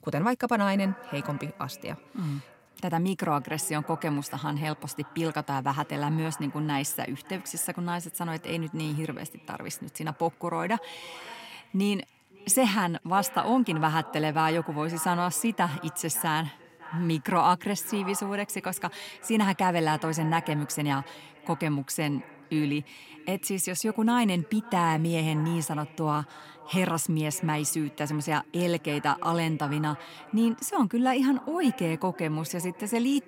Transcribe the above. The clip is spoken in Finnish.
kuten vaikkapa nainen heikompi astia. Mm tätä mikroaggression kokemustahan helposti pilkata ja vähätellä myös niin näissä yhteyksissä, kun naiset sanoivat, että ei nyt niin hirveästi tarvitsisi nyt siinä pokkuroida. Niin sehän vasta onkin vähättelevää, joku voisi sanoa sitä itsessään mikroaggressiivisuudeksi, koska siinähän kävellään toisen näkemyksen ja kokemuksen että siis jos joku nainen pitää miehen niin sanottua herrasmiesmäisyyttä ja semmoisia elkeitä alentavina, niin se on kyllä ihan oikea kokemus. Ja sitten se